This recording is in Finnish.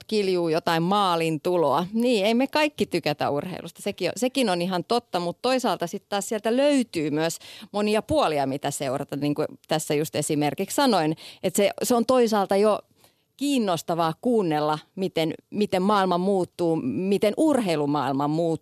kiljuu jotain maalin Niin, ei me kaikki tykätä urheilusta. Sekin on, ihan totta, mutta toisaalta sitten taas sieltä löytyy myös monia puolia, mitä seurata. Niin kuin tässä just esimerkiksi sanoin, Et se, se on toisaalta jo Kiinnostavaa kuunnella, miten, miten maailma muuttuu, miten urheilumaailma